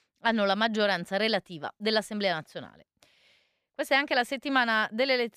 hanno la maggioranza relativa dell'Assemblea nazionale. Questa è anche la settimana delle